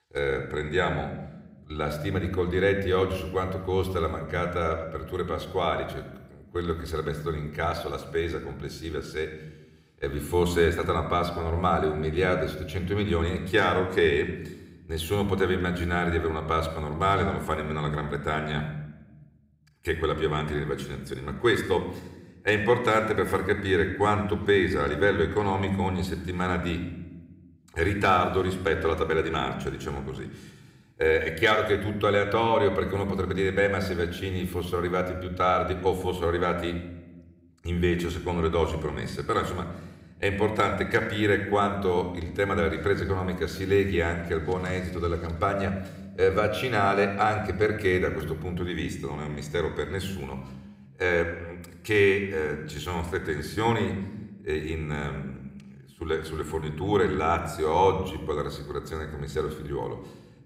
eh, prendiamo. La stima di Col diretti oggi su quanto costa la mancata apertura pasquali, cioè quello che sarebbe stato l'incasso, la spesa complessiva, se vi fosse stata una Pasqua normale, un miliardo e settecento milioni, è chiaro che nessuno poteva immaginare di avere una Pasqua normale, non lo fa nemmeno la Gran Bretagna, che è quella più avanti nelle vaccinazioni, ma questo è importante per far capire quanto pesa a livello economico ogni settimana di ritardo rispetto alla tabella di marcia, diciamo così. Eh, è chiaro che è tutto aleatorio perché uno potrebbe dire beh ma se i vaccini fossero arrivati più tardi o fossero arrivati invece secondo le dosi promesse, però insomma è importante capire quanto il tema della ripresa economica si leghi anche al buon esito della campagna eh, vaccinale anche perché da questo punto di vista non è un mistero per nessuno eh, che eh, ci sono state tensioni eh, in, eh, sulle, sulle forniture, Lazio oggi, poi dall'assicurazione del commissario figliuolo.